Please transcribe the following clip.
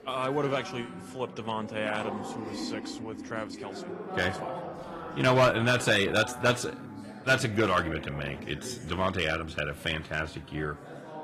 I would have actually flipped Devonte Adams, who was sixth, with Travis Kelsey. Okay, five. You know what? And that's a that's that's a, that's a good argument to make. It's Devonte Adams had a fantastic year.